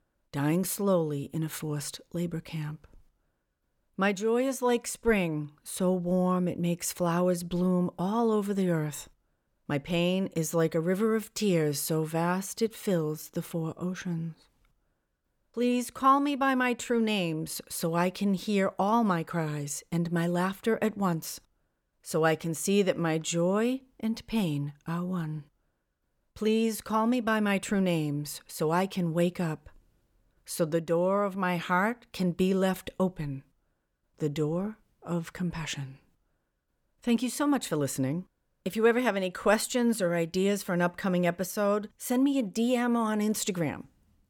dying slowly in a forced labor camp. My joy is like spring, so warm it makes flowers bloom all over the earth. My pain is like a river of tears, so vast it fills the four oceans. Please call me by my true names, so I can hear all my cries and my laughter at once. So I can see that my joy and pain are one. Please call me by my true names so I can wake up, so the door of my heart can be left open, the door of compassion. Thank you so much for listening. If you ever have any questions or ideas for an upcoming episode, send me a DM on Instagram